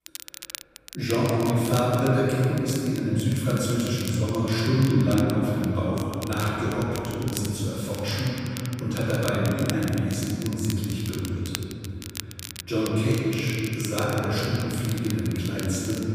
Jean-Henri Fabre dagegen ist ihnen im südfranzösischen Sommer stundenlang auf dem Bauch nachgerobbt, um sie zu erforschen. Und hat dabei nie ein Wesen unsittlich berührt. John Cage sah in der Stubenfliege den kleinsten,